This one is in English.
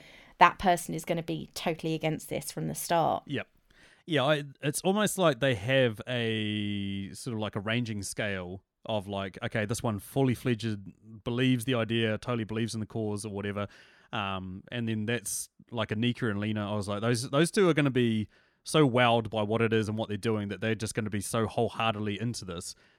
that person is going to be totally against this from the start yep yeah I, it's almost like they have a sort of like a ranging scale of like okay this one fully fledged believes the idea totally believes in the cause or whatever um and then that's like a neeker and lena i was like those those two are going to be so wowed by what it is and what they're doing that they're just going to be so wholeheartedly into this.